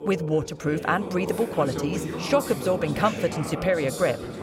With waterproof and breathable qualities, shock absorbing comfort, and superior grip,